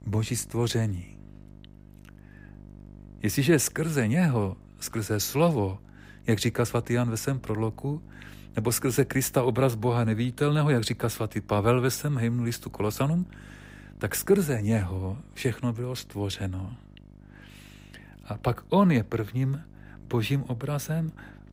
Boží stvoření. Jestliže skrze něho, skrze slovo, jak říká svatý Jan ve svém proloku, nebo skrze Krista obraz Boha neviditelného, jak říká svatý Pavel ve svém hymnu listu Kolosanům, tak skrze něho všechno bylo stvořeno. A pak on je prvním božím obrazem,